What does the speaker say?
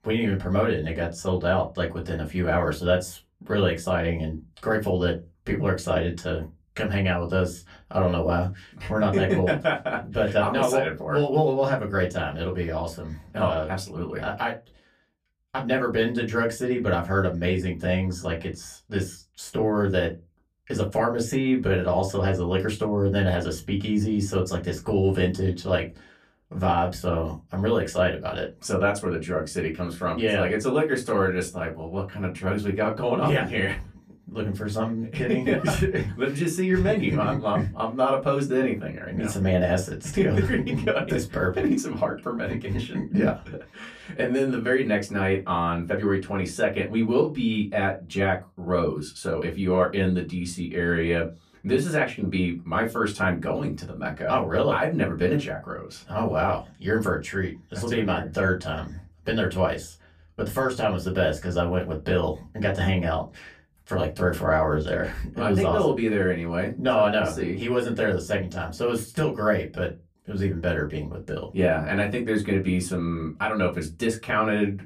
we didn't even promote it and it got sold out like within a few hours. So that's really exciting and grateful that people are excited to come hang out with us. I don't know why we're not that cool, but uh, I'm no, excited we'll, for it. We'll, we'll, we'll have a great time. It'll be awesome. Oh, uh, absolutely. I, I, I've never been to drug city, but I've heard amazing things. Like it's this store that is a pharmacy, but it also has a liquor store and then it has a speakeasy. So it's like this cool vintage, like, Vibe, so I'm really excited about it. So that's where the drug city comes from. Yeah, it's like it's a liquor store. Just like, well, what kind of drugs we got going on yeah. here? Looking for something, Kenny? Let me just see your menu. I'm I'm, I'm not opposed to anything right now. need some man acids, too. <There you go. laughs> I need some heart for medication. Yeah. and then the very next night on February 22nd, we will be at Jack Rose. So if you are in the DC area, this is actually going to be my first time going to the Mecca. Oh, really? I've never been at Jack Rose. Oh, wow. You're in for a treat. This That's will be right. my third time. I've been there twice, but the first time was the best because I went with Bill and got to hang out for like three or four hours there. Well, I think awesome. Bill will be there anyway. No, so I know. We'll see. He wasn't there the second time. So it was still great, but it was even better being with Bill. Yeah, and I think there's going to be some, I don't know if it's discounted